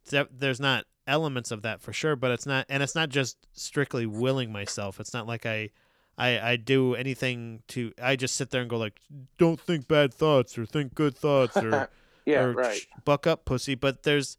there's not elements of that for sure but it's not and it's not just strictly willing myself it's not like i i i do anything to i just sit there and go like don't think bad thoughts or think good thoughts or, yeah, or right. buck up pussy but there's